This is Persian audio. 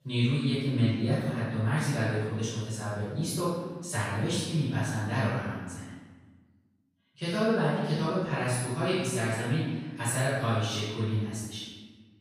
نیروی که ملیت و حد و مرزی برای خودش متصور نیست و سرنوشتی که میپسنده رو رقم میزنه کتاب بعدی کتاب پرستوهای بی سرزمین اثر آیش کولین هستش